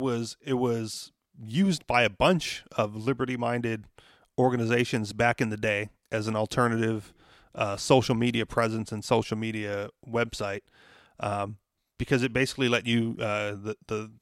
was it was used by a bunch of liberty minded organizations back in the day as an alternative uh, social media presence and social media website um, because it basically let you uh, the the